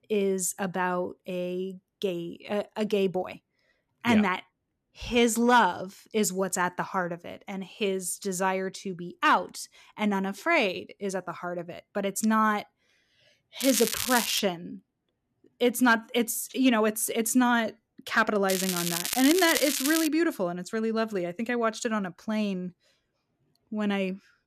is about a gay a, a gay boy and yeah. that his love is what's at the heart of it and his desire to be out and unafraid is at the heart of it but it's not his oppression it's not it's you know it's it's not capitalizing on that and in that it's really beautiful and it's really lovely i think i watched it on a plane when i